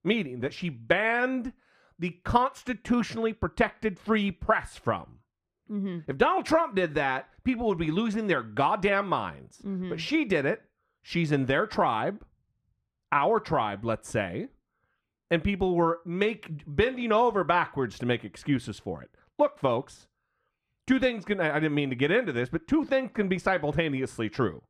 meeting that she banned the constitutionally protected free press from mm-hmm. if donald trump did that people would be losing their goddamn minds mm-hmm. but she did it she's in their tribe our tribe let's say and people were make bending over backwards to make excuses for it look folks two things can i didn't mean to get into this but two things can be simultaneously true